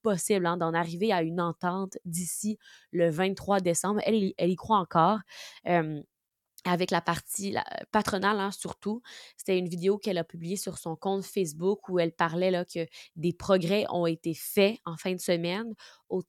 possible hein, d'en arriver à une entente d'ici le 23 décembre. Elle, elle y croit encore, euh, avec la partie la, patronale hein, surtout. C'était une vidéo qu'elle a publiée sur son compte Facebook où elle parlait là, que des progrès ont été faits en fin de semaine aux